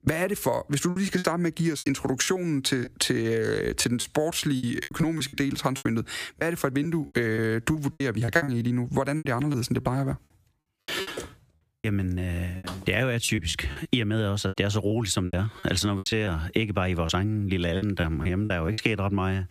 Hvad er det for, hvis du lige skal starte med at give os introduktionen til, til, til den sportslige økonomiske del af hvad er det for et vindue, du vurderer, vi har gang i lige nu? Hvordan er det anderledes, end det plejer at være? Jamen, øh, det er jo atypisk, i og med også, at det er så roligt, som det er. Altså, når vi ser, ikke bare i vores egen lille land, der er hjemme, der er jo ikke sket ret meget,